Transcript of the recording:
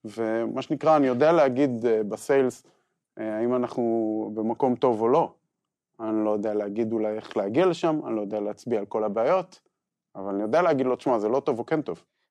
ומה שנקרא, אני יודע להגיד בסיילס האם אה, אנחנו במקום טוב או לא. אני לא יודע להגיד אולי איך להגיע לשם, אני לא יודע להצביע על כל הבעיות, אבל אני יודע להגיד לו, לא, תשמע, זה לא טוב או כן טוב.